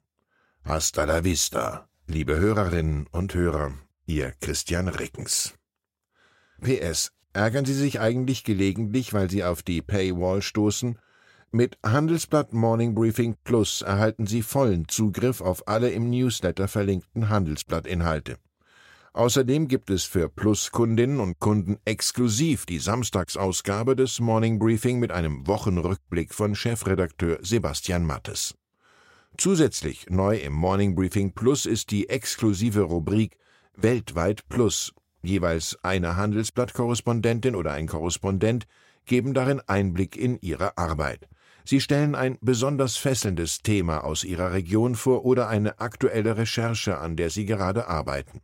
Hasta la vista, liebe Hörerinnen und Hörer, Ihr Christian Rickens. PS, ärgern Sie sich eigentlich gelegentlich, weil Sie auf die Paywall stoßen? Mit Handelsblatt Morning Briefing Plus erhalten Sie vollen Zugriff auf alle im Newsletter verlinkten Handelsblatt-Inhalte. Außerdem gibt es für Plus-Kundinnen und Kunden exklusiv die Samstagsausgabe des Morning Briefing mit einem Wochenrückblick von Chefredakteur Sebastian Mattes. Zusätzlich neu im Morning Briefing Plus ist die exklusive Rubrik Weltweit Plus. Jeweils eine Handelsblatt-Korrespondentin oder ein Korrespondent geben darin Einblick in ihre Arbeit. Sie stellen ein besonders fesselndes Thema aus Ihrer Region vor oder eine aktuelle Recherche, an der Sie gerade arbeiten.